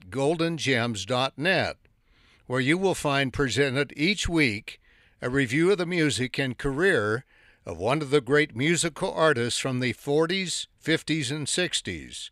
where you will find presented each week a review of the music and career of one of the great musical artists from the 40s, 50s, and 60s,